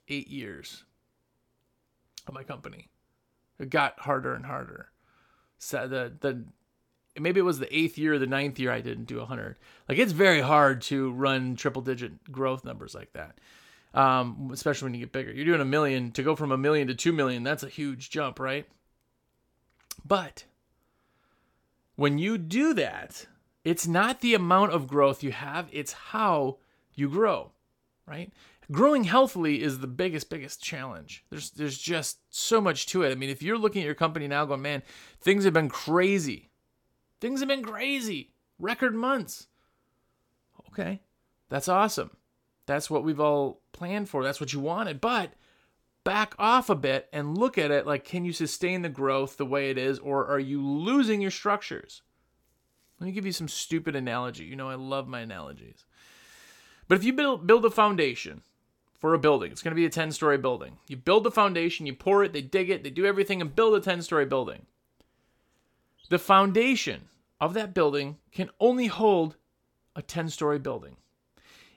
eight years of my company. It got harder and harder. So the the maybe it was the eighth year or the ninth year i didn't do hundred like it's very hard to run triple digit growth numbers like that um, especially when you get bigger you're doing a million to go from a million to two million that's a huge jump right but when you do that it's not the amount of growth you have it's how you grow right growing healthily is the biggest biggest challenge there's there's just so much to it i mean if you're looking at your company now going man things have been crazy things have been crazy. record months. okay, that's awesome. that's what we've all planned for. that's what you wanted. but back off a bit and look at it like, can you sustain the growth the way it is or are you losing your structures? let me give you some stupid analogy. you know i love my analogies. but if you build, build a foundation for a building, it's going to be a 10-story building. you build the foundation, you pour it, they dig it, they do everything and build a 10-story building. the foundation. Of that building can only hold a 10-story building